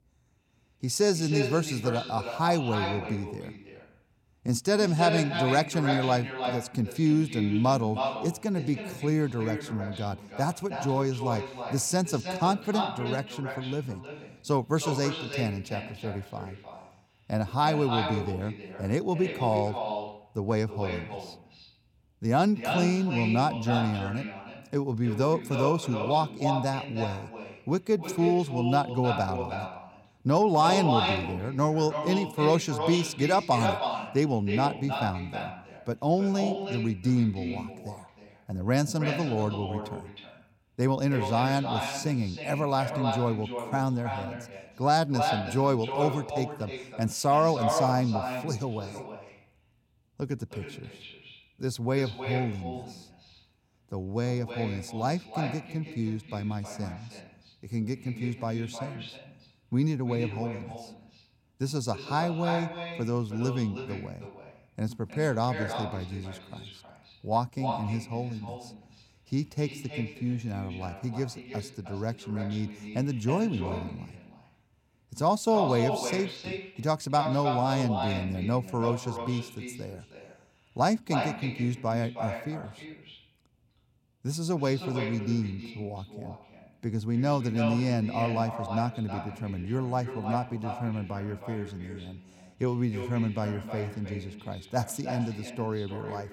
He says in these verses that a highway will be there. Instead of having direction in your life that's confused and muddled, it's going to be clear direction from God. That's what joy is like. The sense of confident direction for living. So verses 8 to 10 in chapter 35. And a highway will be there, and it will be called the way of holiness. The unclean will not journey on it. It will be for those who walk in that way. Wicked fools will not go about on it. No lion will be there, nor will any ferocious beast get up on it. They will not be found there. But only the redeemed will walk there, and the ransomed of the Lord will return. They will enter Zion with singing. Everlasting joy will crown their heads. Gladness and joy will overtake them, and sorrow and sighing will flee away. Look at the pictures this way of holiness. The way of holiness. Life can get confused by my sins. It can get confused by your sins. We need a way of holiness. This is a highway for those living the way. And it's prepared, obviously, by Jesus Christ, walking in His holiness. He takes the confusion out of life. He gives us the direction we need and the joy we need in life. It's also a way of safety. He talks about no lion being there, no ferocious beast that's there. Life can get confused by our fears. This is a way for the redeemed to walk in because we know that in the end, our life is not going to be determined. Your life will not be determined by your fears in the end. It will be determined by your faith in Jesus Christ. That's the end of the story of your